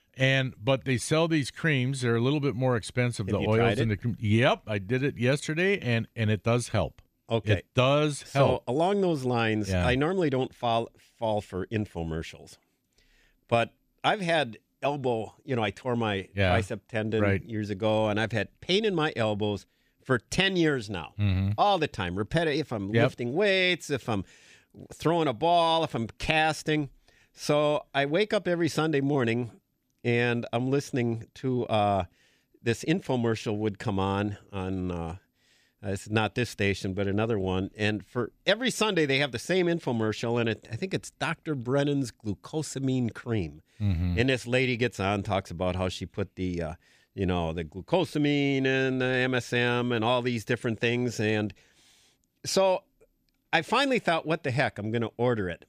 and but they sell these creams, they're a little bit more expensive, Have the oils and the cream. Yep, I did it yesterday and, and it does help. Okay. It does help. So along those lines, yeah. I normally don't fall fall for infomercials. But I've had elbow, you know, I tore my bicep yeah. tendon right. years ago, and I've had pain in my elbows for ten years now. Mm-hmm. All the time. Repetitive if I'm yep. lifting weights, if I'm throwing a ball, if I'm casting. So I wake up every Sunday morning. And I'm listening to uh, this infomercial would come on on uh, uh, it's not this station but another one and for every Sunday they have the same infomercial and it, I think it's Doctor Brennan's glucosamine cream mm-hmm. and this lady gets on talks about how she put the uh, you know the glucosamine and the MSM and all these different things and so. I finally thought, what the heck? I'm going to order it